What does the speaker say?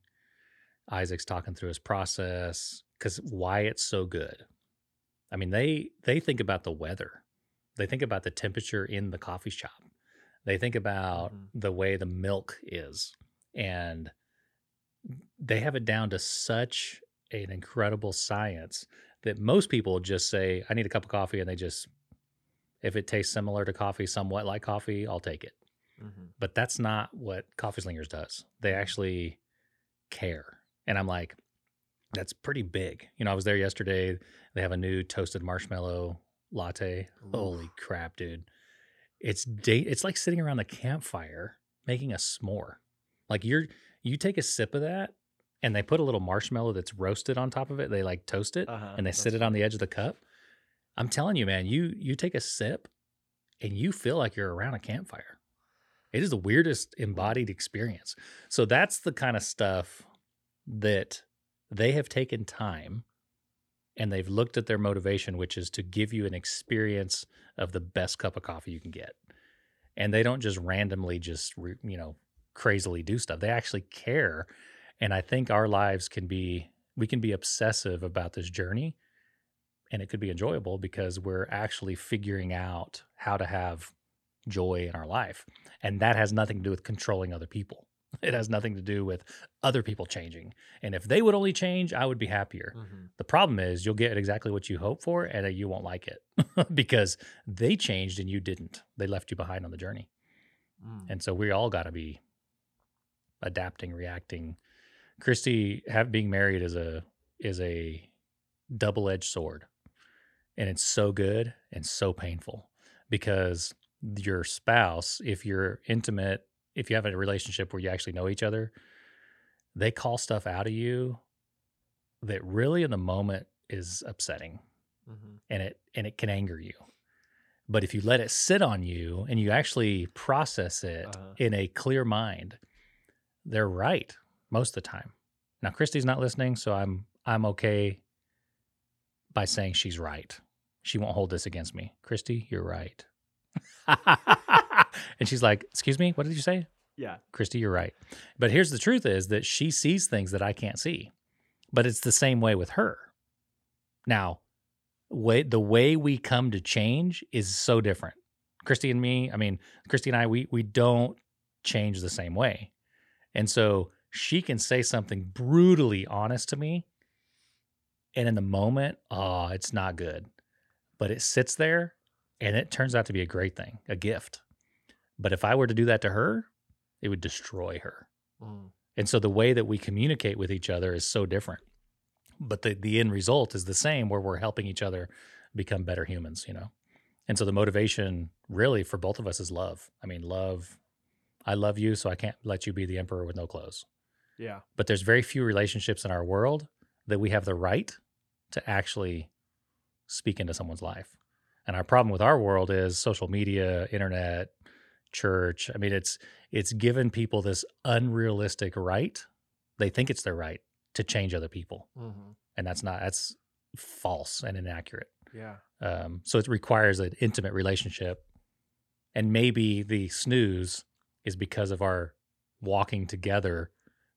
isaac's talking through his process because why it's so good i mean they they think about the weather they think about the temperature in the coffee shop they think about mm-hmm. the way the milk is, and they have it down to such an incredible science that most people just say, I need a cup of coffee, and they just, if it tastes similar to coffee, somewhat like coffee, I'll take it. Mm-hmm. But that's not what Coffee Slingers does. They actually care. And I'm like, that's pretty big. You know, I was there yesterday. They have a new toasted marshmallow latte. Ooh. Holy crap, dude. It's da- it's like sitting around the campfire making a s'more. Like you're you take a sip of that and they put a little marshmallow that's roasted on top of it. They like toast it uh-huh, and they sit it funny. on the edge of the cup. I'm telling you man, you you take a sip and you feel like you're around a campfire. It is the weirdest embodied experience. So that's the kind of stuff that they have taken time and they've looked at their motivation which is to give you an experience of the best cup of coffee you can get. And they don't just randomly, just, you know, crazily do stuff. They actually care. And I think our lives can be, we can be obsessive about this journey and it could be enjoyable because we're actually figuring out how to have joy in our life. And that has nothing to do with controlling other people. It has nothing to do with other people changing, and if they would only change, I would be happier. Mm-hmm. The problem is, you'll get exactly what you hope for, and you won't like it because they changed and you didn't. They left you behind on the journey, mm. and so we all got to be adapting, reacting. Christy, have, being married is a is a double edged sword, and it's so good and so painful because your spouse, if you're intimate. If you have a relationship where you actually know each other, they call stuff out of you that really in the moment is upsetting mm-hmm. and it and it can anger you. But if you let it sit on you and you actually process it uh-huh. in a clear mind, they're right most of the time. Now, Christy's not listening, so I'm I'm okay by saying she's right. She won't hold this against me. Christy, you're right. And she's like, Excuse me, what did you say? Yeah, Christy, you're right. But here's the truth is that she sees things that I can't see, but it's the same way with her. Now, way, the way we come to change is so different. Christy and me, I mean, Christy and I, we, we don't change the same way. And so she can say something brutally honest to me. And in the moment, oh, it's not good. But it sits there and it turns out to be a great thing, a gift but if i were to do that to her it would destroy her mm. and so the way that we communicate with each other is so different but the the end result is the same where we're helping each other become better humans you know and so the motivation really for both of us is love i mean love i love you so i can't let you be the emperor with no clothes yeah but there's very few relationships in our world that we have the right to actually speak into someone's life and our problem with our world is social media internet church i mean it's it's given people this unrealistic right they think it's their right to change other people mm-hmm. and that's not that's false and inaccurate yeah um so it requires an intimate relationship and maybe the snooze is because of our walking together